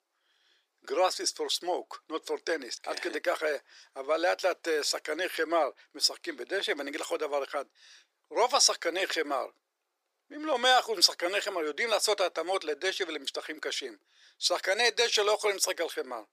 גראסיסט for סמוק, not for טניס. Okay. עד כדי ככה. אבל לאט לאט שחקני חמר משחקים בדשא, ואני אגיד לך עוד דבר אחד. רוב השחקני חמר... אם לא מאה אחוז משחקני חמר, יודעים לעשות התאמות לדשא ולמשטחים קשים. שחקני דשא לא יכולים לשחק על חמר.